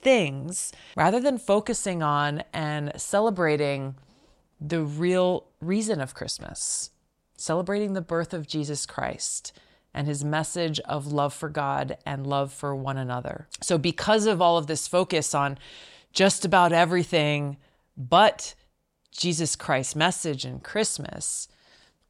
things rather than focusing on and celebrating the real reason of christmas celebrating the birth of jesus christ and his message of love for god and love for one another so because of all of this focus on just about everything but Jesus Christ's message and Christmas,